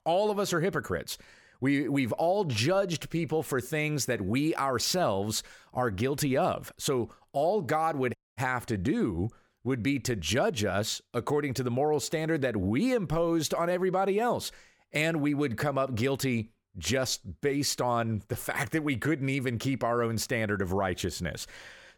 All of us are hypocrites. We, we've all judged people for things that we ourselves are guilty of. So all God would have to do would be to judge us according to the moral standard that we imposed on everybody else, and we would come up guilty. Just based on the fact that we couldn't even keep our own standard of righteousness.